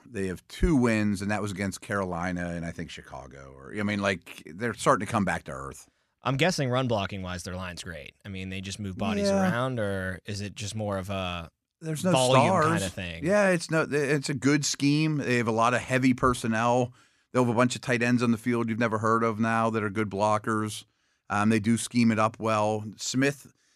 they have two wins and that was against carolina and i think chicago or i mean like they're starting to come back to earth I'm guessing run blocking-wise, their line's great. I mean, they just move bodies yeah. around, or is it just more of a There's volume no kind of thing? Yeah, it's no, it's a good scheme. They have a lot of heavy personnel. They have a bunch of tight ends on the field you've never heard of now that are good blockers. Um, they do scheme it up well. Smith,